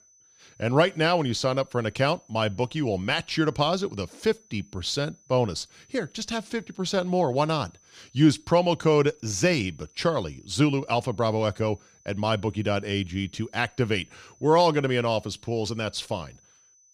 and right now when you sign up for an account my bookie will match your deposit with a 50% bonus here just have 50% more why not use promo code zabe charlie zulu alpha bravo echo at mybookie.ag to activate we're all going to be in office pools and that's fine